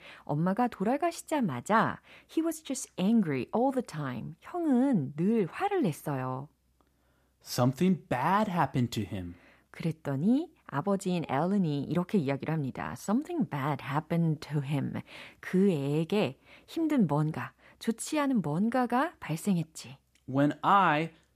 엄마가 돌아가시자마자 he was just angry all the time. 형은 늘 화를 냈어요. Something bad happened to him. 그랬더니 아버지인 앨런이 이렇게 이야기를 합니다. Something bad happened to him. 그에게 힘든 뭔가 좋지 않은 뭔가가 발생했지. When I